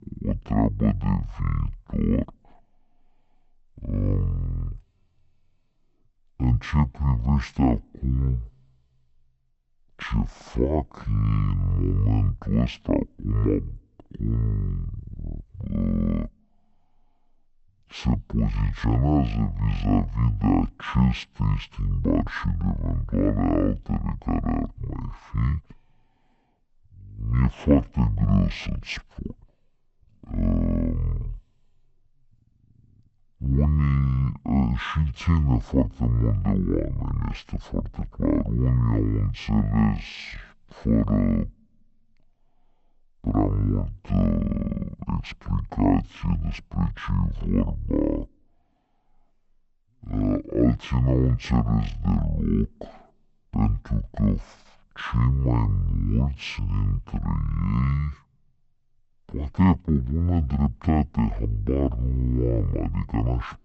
o treabă de viitor. Um, în ce privește acum ce fac ei în momentul ăsta, cum, cum uh, se poziționează vis-a-vis de aceste istimbari și de eventuale altele care ar mai fi, mi-e foarte greu să-ți spun. Um, unii, uh, și ține foarte mult de oameni, este foarte clar. Unii au înțeles, fără prea multă explicație despre ce e vorba, uh, alții n-au înțeles deloc, pentru că cei mai mulți dintre ei. Poate e pe bună dreptate, habar nu am, adică n-aș,